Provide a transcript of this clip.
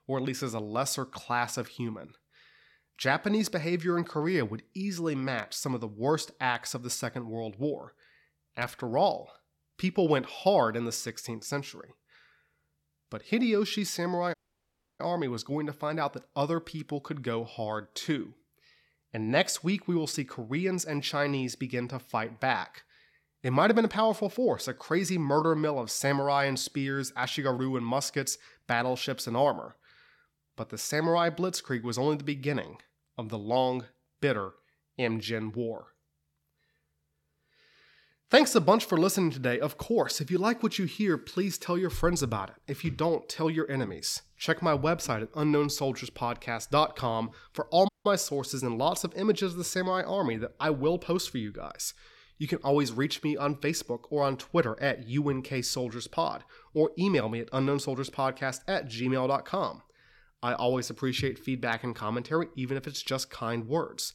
or at least as a lesser class of human. Japanese behavior in Korea would easily match some of the worst acts of the Second World War. After all, People went hard in the 16th century. But Hideyoshi's samurai army was going to find out that other people could go hard too. And next week we will see Koreans and Chinese begin to fight back. It might have been a powerful force, a crazy murder mill of samurai and spears, ashigaru and muskets, battleships and armor. But the samurai blitzkrieg was only the beginning of the long, bitter Mjin War. Thanks a bunch for listening today. Of course, if you like what you hear, please tell your friends about it. If you don't, tell your enemies. Check my website at unknownsoldierspodcast.com for all my sources and lots of images of the samurai army that I will post for you guys. You can always reach me on Facebook or on Twitter at unk soldiers pod or email me at unknown unknownsoldierspodcast at gmail.com. I always appreciate feedback and commentary, even if it's just kind words.